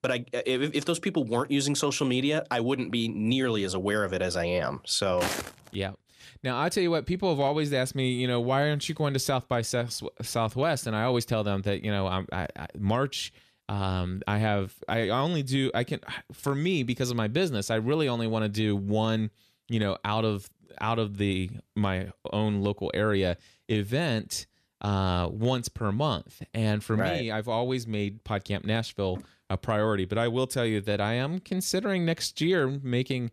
But I, if, if those people weren't using social media, I wouldn't be nearly as aware of it as I am. So, yeah. Now I tell you what, people have always asked me, you know, why aren't you going to South by Southwest? And I always tell them that, you know, I, I, March. Um, I have. I only do. I can. For me, because of my business, I really only want to do one. You know, out of out of the my own local area event. Uh, once per month. And for right. me, I've always made Podcamp Nashville a priority. But I will tell you that I am considering next year making